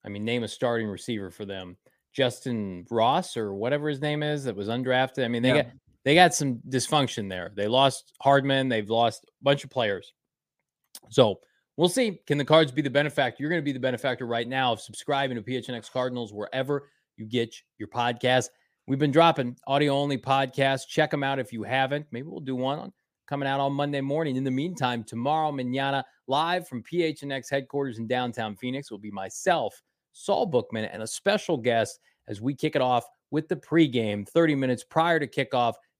I mean, name a starting receiver for them. Justin Ross or whatever his name is that was undrafted. I mean, they yeah. get. They got some dysfunction there. They lost Hardman. They've lost a bunch of players, so we'll see. Can the Cards be the benefactor? You're going to be the benefactor right now of subscribing to PHNX Cardinals wherever you get your podcast. We've been dropping audio-only podcasts. Check them out if you haven't. Maybe we'll do one coming out on Monday morning. In the meantime, tomorrow mañana live from PHNX headquarters in downtown Phoenix will be myself, Saul Bookman, and a special guest as we kick it off with the pregame 30 minutes prior to kickoff.